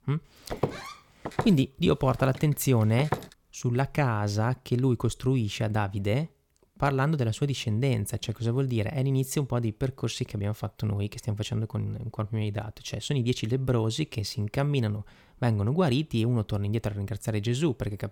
Mm? Quindi Dio porta l'attenzione sulla casa che lui costruisce a Davide parlando della sua discendenza, cioè cosa vuol dire? È l'inizio un po' dei percorsi che abbiamo fatto noi, che stiamo facendo con, con i miei dati, cioè sono i dieci lebrosi che si incamminano, vengono guariti e uno torna indietro a ringraziare Gesù perché